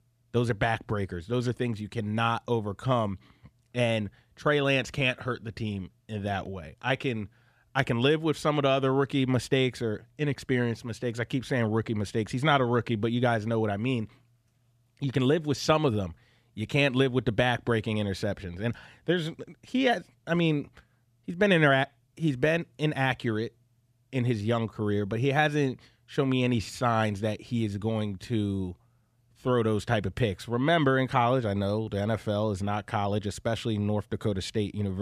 those are backbreakers. Those are things you cannot overcome. And Trey Lance can't hurt the team in that way. I can I can live with some of the other rookie mistakes or inexperienced mistakes. I keep saying rookie mistakes. He's not a rookie, but you guys know what I mean. You can live with some of them. You can't live with the back breaking interceptions. And there's, he has, I mean, he's been, intera- he's been inaccurate in his young career, but he hasn't shown me any signs that he is going to throw those type of picks. Remember in college, I know the NFL is not college, especially North Dakota State